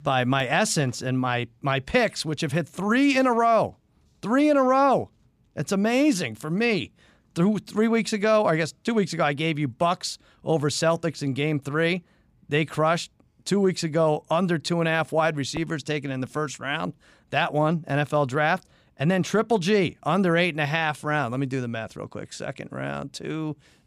by my essence and my my picks, which have hit three in a row, three in a row. It's amazing for me. Through three weeks ago, or I guess two weeks ago, I gave you bucks over Celtics in game three. They crushed. Two weeks ago, under two and a half wide receivers taken in the first round. That one NFL draft. And then Triple G, under eight and a half round. Let me do the math real quick. Second round, two